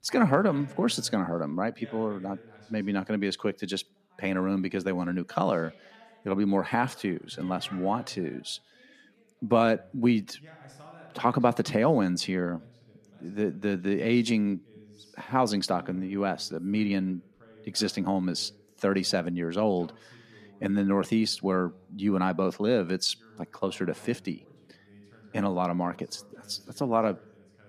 going to hurt them. Of course, it's going to hurt them, right? People are not maybe not going to be as quick to just paint a room because they want a new color. It'll be more have tos and less want tos. But we talk about the tailwinds here: the, the the aging housing stock in the U.S. The median. Existing home is 37 years old. In the Northeast, where you and I both live, it's like closer to 50 in a lot of markets. That's, that's a lot of